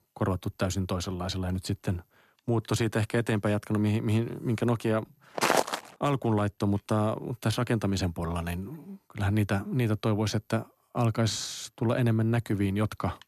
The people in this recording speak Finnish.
korvattu täysin toisenlaisella. Ja nyt sitten muutto siitä ehkä eteenpäin jatkanut, mihin, minkä Nokia alkuun laittoi. Mutta tässä rakentamisen puolella, niin kyllähän niitä, niitä toivoisi, että alkaisi tulla enemmän näkyviin, jotka